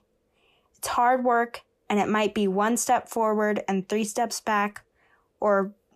It's hard work, and it might be one step forward and three steps back, or